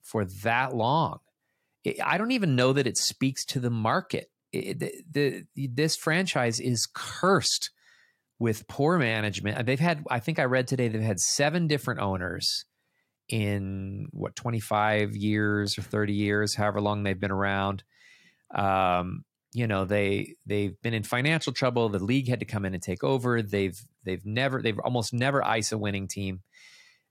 for that long it, i don't even know that it speaks to the market it, the, the, this franchise is cursed with poor management they've had i think i read today they've had seven different owners in what 25 years or 30 years however long they've been around um you know they they've been in financial trouble the league had to come in and take over they've they've never they've almost never ice a winning team uh